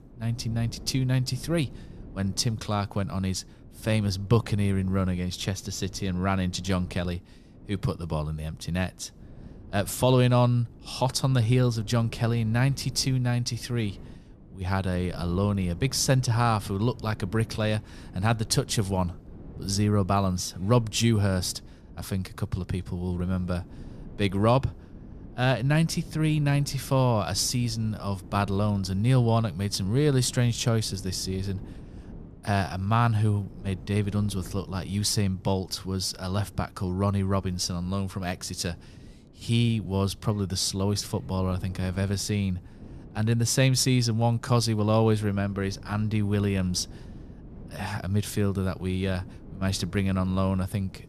1992 93 when Tim Clark went on his famous Buccaneering run against Chester City and ran into John Kelly, who put the ball in the empty net. Uh, following on, hot on the heels of John Kelly, in 92-93, we had a, a Loney, a big centre-half who looked like a bricklayer and had the touch of one, but zero balance. Rob Dewhurst, I think a couple of people will remember. Big Rob. Uh, 93-94, a season of bad loans, and Neil Warnock made some really strange choices this season. Uh, a man who made David Unsworth look like Usain Bolt was a left-back called Ronnie Robinson on loan from Exeter he was probably the slowest footballer i think i've ever seen and in the same season one cosie will always remember is andy williams a midfielder that we uh, we managed to bring in on loan i think